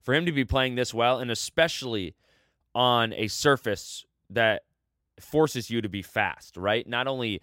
for him to be playing this well, and especially. On a surface that forces you to be fast, right? Not only